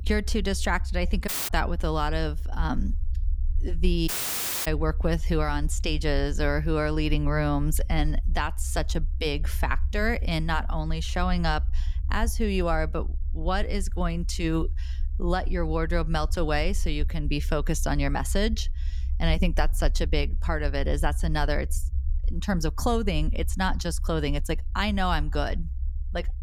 you're too distracted i think about that with a lot of um, the i work with who are on stages or who are leading rooms and that's such a big factor in not only showing up as who you are but what is going to let your wardrobe melt away so you can be focused on your message and i think that's such a big part of it is that's another it's in terms of clothing it's not just clothing it's like i know i'm good like